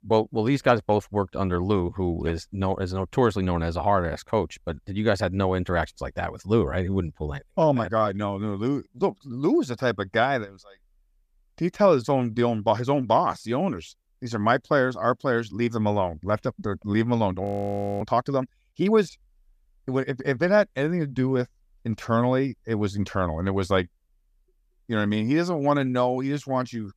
Well, these guys both worked under Lou, who yeah. is, no, is notoriously known as a hard ass coach. But you guys had no interactions like that with Lou, right? He wouldn't pull anything. Oh like my that. God, no, no, Lou. Lou is the type of guy that was like, he tell his own, the own, his own boss, the owners. These are my players, our players. Leave them alone. Left up, there, leave them alone. Don't talk to them. He was. if, if it had anything to do with internally it was internal and it was like you know what i mean he doesn't want to know he just wants you